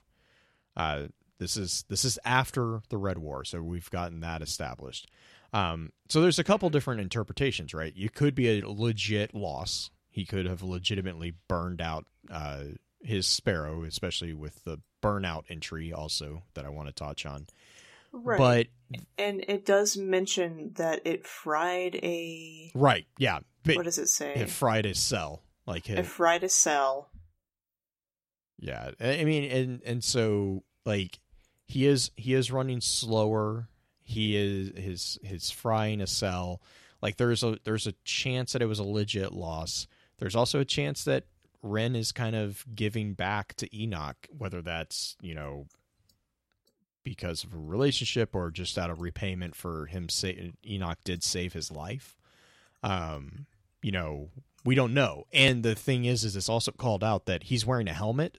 Uh, this is this is after the red war so we've gotten that established. Um, so there's a couple different interpretations, right? You could be a legit loss. He could have legitimately burned out uh, his sparrow especially with the burnout entry also that I want to touch on. Right. But th- and it does mention that it fried a Right. Yeah. It, what does it say? It fried a cell. Like it, it fried a cell. Yeah. I mean and and so like he is he is running slower. He is his his frying a cell. Like there is a there's a chance that it was a legit loss. There's also a chance that Ren is kind of giving back to Enoch, whether that's, you know, because of a relationship or just out of repayment for him sa- Enoch did save his life. Um, you know, we don't know. And the thing is is it's also called out that he's wearing a helmet,